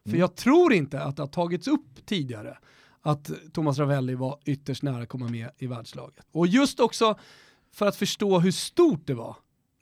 För mm. jag tror inte att det har tagits upp tidigare att Thomas Ravelli var ytterst nära att komma med i världslaget. Och just också för att förstå hur stort det var